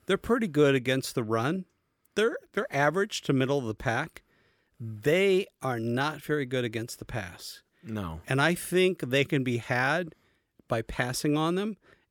They're pretty good against the run. They're they're average to middle of the pack. They are not very good against the pass. No. And I think they can be had by passing on them.